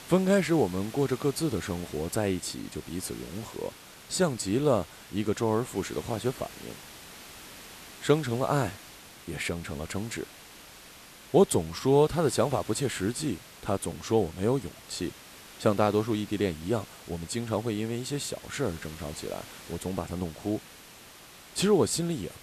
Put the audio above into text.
分开时，我们过着各自的生活，在一起就彼此融合，像极了一个周而复始的化学反应，生成了爱，也生成了争执。我总说他的想法不切实际，他总说我没有勇气。像大多数异地恋一样，我们经常会因为一些小事而争吵起来。我总把他弄哭，其实我心里也